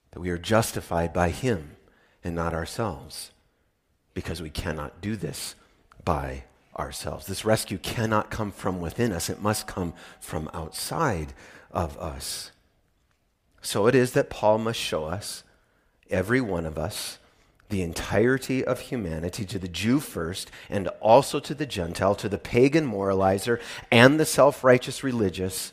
That we are justified by Him and not ourselves, because we cannot do this by ourselves. This rescue cannot come from within us, it must come from outside of us. So it is that Paul must show us, every one of us, the entirety of humanity, to the Jew first, and also to the Gentile, to the pagan moralizer and the self righteous religious,